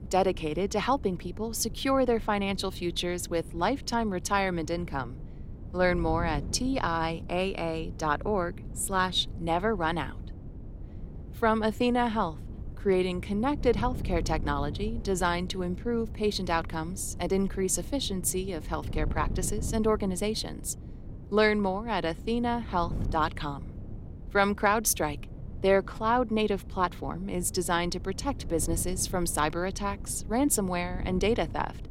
dedicated to helping people secure their financial futures with lifetime retirement income. Learn more at TIAA.org/slash never run out. From Athena Health creating connected healthcare technology designed to improve patient outcomes and increase efficiency of healthcare practices and organizations learn more at athenahealth.com from crowdstrike their cloud native platform is designed to protect businesses from cyberattacks ransomware and data theft